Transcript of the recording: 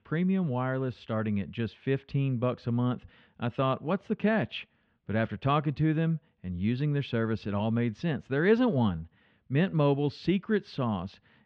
premium wireless starting at just 15 bucks a month, I thought, what's the catch? But after talking to them and using their service, it all made sense. There isn't one mint mobile's secret sauce